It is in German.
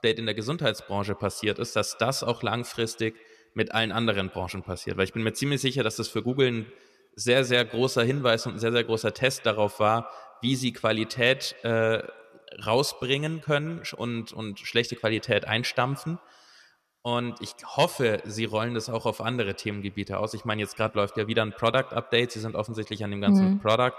in der Gesundheitsbranche passiert ist, dass das auch langfristig mit allen anderen Branchen passiert. Weil ich bin mir ziemlich sicher, dass das für Google ein sehr, sehr großer Hinweis und ein sehr, sehr großer Test darauf war, wie sie Qualität äh, rausbringen können und, und schlechte Qualität einstampfen. Und ich hoffe, sie rollen das auch auf andere Themengebiete aus. Ich meine, jetzt gerade läuft ja wieder ein Product-Update. Sie sind offensichtlich an dem ganzen mhm.